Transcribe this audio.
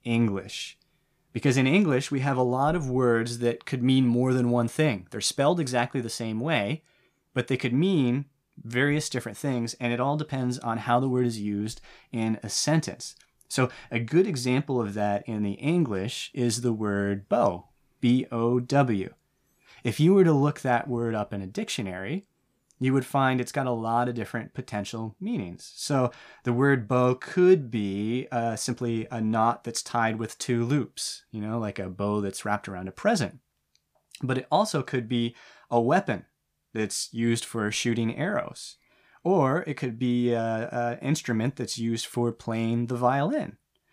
English. Because in English, we have a lot of words that could mean more than one thing. They're spelled exactly the same way, but they could mean various different things, and it all depends on how the word is used in a sentence. So, a good example of that in the English is the word bow, B O W. If you were to look that word up in a dictionary, you would find it's got a lot of different potential meanings. So, the word bow could be uh, simply a knot that's tied with two loops, you know, like a bow that's wrapped around a present. But it also could be a weapon that's used for shooting arrows. Or it could be an instrument that's used for playing the violin.